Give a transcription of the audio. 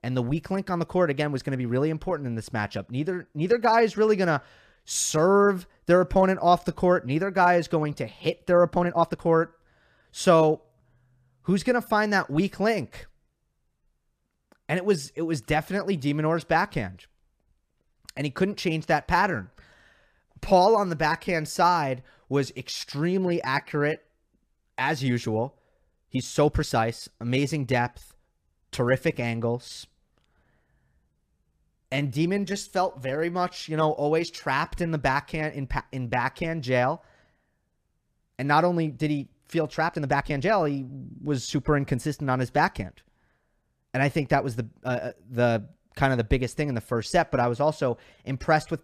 And the weak link on the court again was gonna be really important in this matchup. Neither neither guy is really gonna serve their opponent off the court. Neither guy is going to hit their opponent off the court. So who's gonna find that weak link? and it was it was definitely demonor's backhand and he couldn't change that pattern paul on the backhand side was extremely accurate as usual he's so precise amazing depth terrific angles and demon just felt very much you know always trapped in the backhand in in backhand jail and not only did he feel trapped in the backhand jail he was super inconsistent on his backhand and I think that was the uh, the kind of the biggest thing in the first set. But I was also impressed with